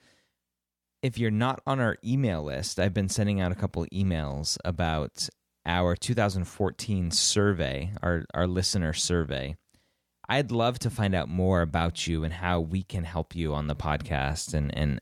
if you're not on our email list, I've been sending out a couple emails about our 2014 survey, our our listener survey. I'd love to find out more about you and how we can help you on the podcast and, and